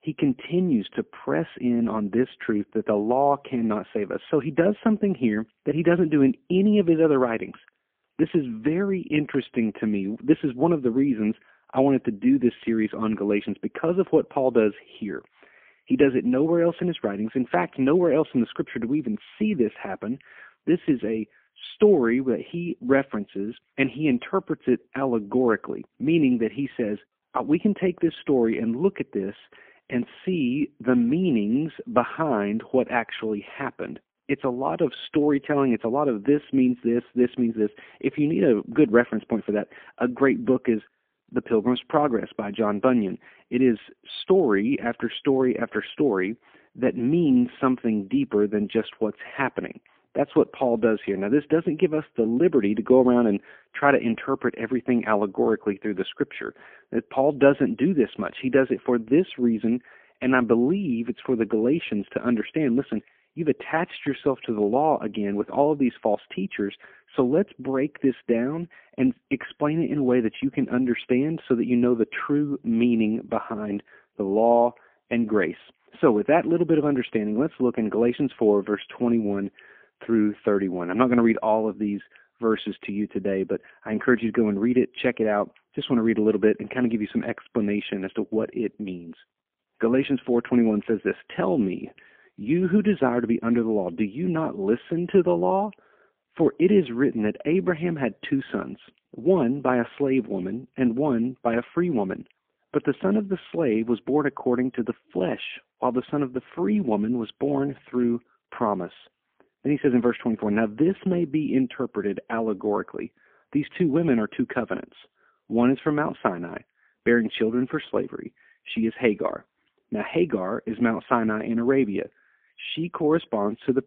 He continues to press in on this truth that the law cannot save us. So he does something here that he doesn't do in any of his other writings. This is very interesting to me. This is one of the reasons I wanted to do this series on Galatians because of what Paul does here. He does it nowhere else in his writings. In fact, nowhere else in the scripture do we even see this happen. This is a story that he references and he interprets it allegorically, meaning that he says, We can take this story and look at this and see the meanings behind what actually happened. It's a lot of storytelling. It's a lot of this means this, this means this. If you need a good reference point for that, a great book is. The Pilgrim's Progress by John Bunyan, it is story after story after story that means something deeper than just what's happening. That's what Paul does here. Now this doesn't give us the liberty to go around and try to interpret everything allegorically through the scripture. That Paul doesn't do this much. He does it for this reason and I believe it's for the Galatians to understand. Listen, you've attached yourself to the law again with all of these false teachers so let's break this down and explain it in a way that you can understand so that you know the true meaning behind the law and grace so with that little bit of understanding let's look in galatians 4 verse 21 through 31 i'm not going to read all of these verses to you today but i encourage you to go and read it check it out just want to read a little bit and kind of give you some explanation as to what it means galatians 4 21 says this tell me You who desire to be under the law, do you not listen to the law? For it is written that Abraham had two sons, one by a slave woman and one by a free woman. But the son of the slave was born according to the flesh, while the son of the free woman was born through promise. Then he says in verse 24 Now this may be interpreted allegorically. These two women are two covenants. One is from Mount Sinai, bearing children for slavery. She is Hagar. Now Hagar is Mount Sinai in Arabia. She corresponds to the